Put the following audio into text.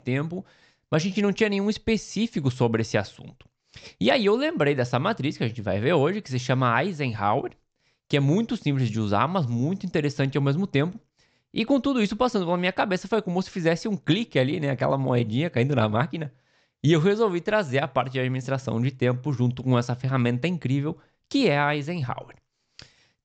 tempo. Mas a gente não tinha nenhum específico sobre esse assunto. E aí eu lembrei dessa matriz que a gente vai ver hoje, que se chama Eisenhower, que é muito simples de usar, mas muito interessante ao mesmo tempo. E com tudo isso passando pela minha cabeça, foi como se fizesse um clique ali, né? Aquela moedinha caindo na máquina. E eu resolvi trazer a parte de administração de tempo junto com essa ferramenta incrível, que é a Eisenhower.